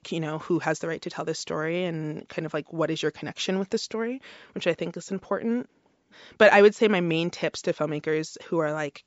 you know who has the right to tell this story and kind of like what is your connection with the story which I think is important but, I would say, my main tips to filmmakers who are like